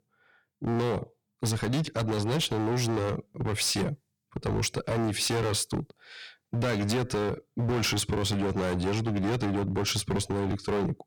но заходить однозначно нужно во все, потому что они все растут. Да, где-то больший спрос идет на одежду, где-то идет больше спрос на электронику.